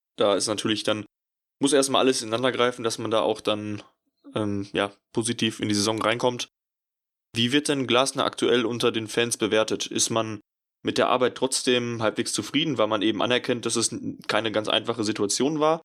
Da ist natürlich dann, muss erstmal alles ineinandergreifen, dass man da auch dann ähm, ja, positiv in die Saison reinkommt. Wie wird denn Glasner aktuell unter den Fans bewertet? Ist man mit der Arbeit trotzdem halbwegs zufrieden, weil man eben anerkennt, dass es keine ganz einfache Situation war?